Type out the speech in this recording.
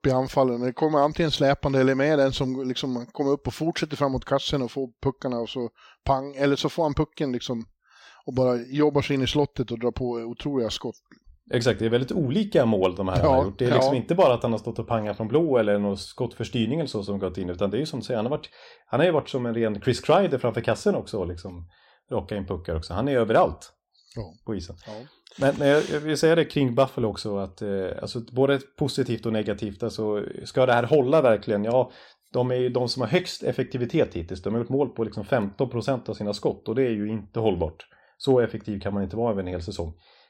i anfallen. Det kommer antingen släpande eller med den som liksom kommer upp och fortsätter framåt kassen och får puckarna och så pang, eller så får han pucken liksom och bara jobbar sig in i slottet och drar på otroliga skott. Exakt, det är väldigt olika mål de här ja, har gjort. Det är ja. liksom inte bara att han har stått och pangat från blå eller någon skottförstyrning eller så som gått in. Utan det är ju som du säger, han har ju varit, varit som en ren Chris Kreider framför kassen också. Liksom, rocka in puckar också. Han är överallt ja. på isen. Ja. Men, men jag vill säga det kring Buffalo också, att eh, alltså, både positivt och negativt. så alltså, ska det här hålla verkligen? Ja, de är ju de som har högst effektivitet hittills. De har gjort mål på liksom 15% av sina skott och det är ju inte hållbart. Så effektiv kan man inte vara över en hel säsong.